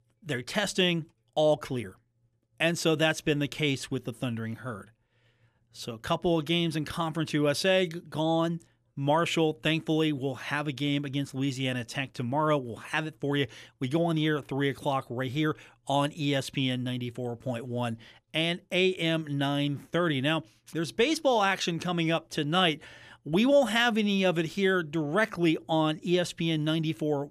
they're testing, all clear. And so that's been the case with the Thundering Herd. So a couple of games in Conference USA, gone. Marshall, thankfully, will have a game against Louisiana Tech tomorrow. We'll have it for you. We go on the air at 3 o'clock right here on ESPN 94.1 and AM 930. Now, there's baseball action coming up tonight. We won't have any of it here directly on ESPN 94.1 and AM